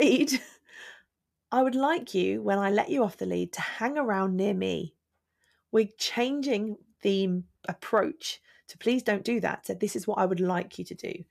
I would like you, when I let you off the lead, to hang around near me. We're changing the approach. To please don't do that. so this is what i would like you to do.